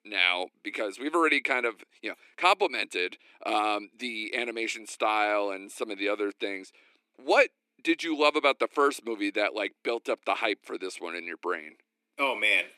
now because we've already kind of you know complimented um, the animation style and some of the other things. What did you love about the first movie that like built up the hype for this one in your brain? oh man